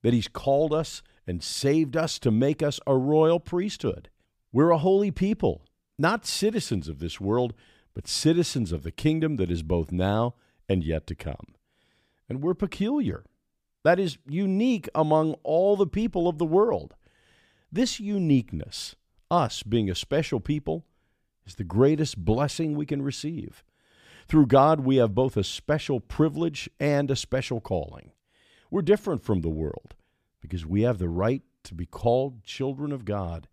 that he's called us and saved us to make us a royal priesthood. We're a holy people, not citizens of this world. But citizens of the kingdom that is both now and yet to come. And we're peculiar, that is, unique among all the people of the world. This uniqueness, us being a special people, is the greatest blessing we can receive. Through God, we have both a special privilege and a special calling. We're different from the world because we have the right to be called children of God,